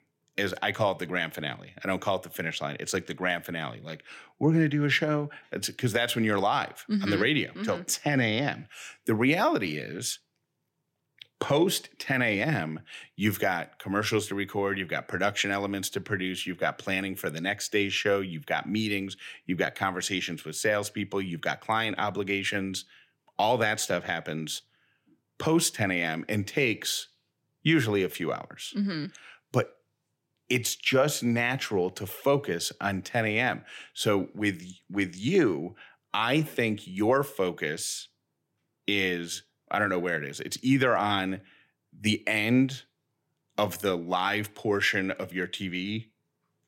is i call it the grand finale i don't call it the finish line it's like the grand finale like we're going to do a show because that's when you're live mm-hmm. on the radio mm-hmm. till 10 a.m the reality is post 10 a.m you've got commercials to record you've got production elements to produce you've got planning for the next day's show you've got meetings you've got conversations with salespeople you've got client obligations all that stuff happens post 10 a.m and takes usually a few hours mm-hmm it's just natural to focus on 10 a.m. so with, with you, i think your focus is, i don't know where it is, it's either on the end of the live portion of your tv